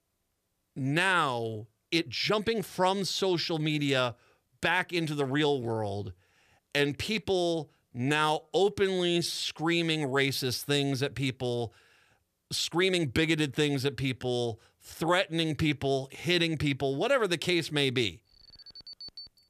now it jumping from social media back into the real world and people now openly screaming racist things at people, screaming bigoted things at people, threatening people, hitting people, whatever the case may be.